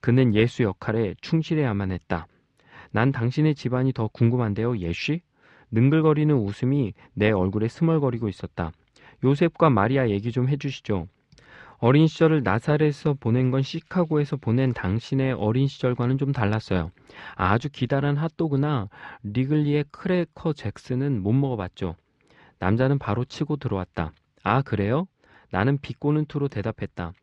그는 예수 역할에 충실해야만 했다. 난 당신의 집안이 더 궁금한데요, 예쉬? 능글거리는 웃음이 내 얼굴에 스멀거리고 있었다. 요셉과 마리아 얘기 좀 해주시죠. 어린 시절을 나사렛에서 보낸 건 시카고에서 보낸 당신의 어린 시절과는 좀 달랐어요. 아주 기다란 핫도그나 리글리의 크래커 잭슨은 못 먹어봤죠. 남자는 바로 치고 들어왔다. 아, 그래요? 나는 비꼬는 투로 대답했다.